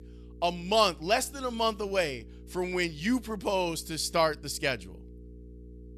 A month, less than a month away from when you proposed to start the schedule.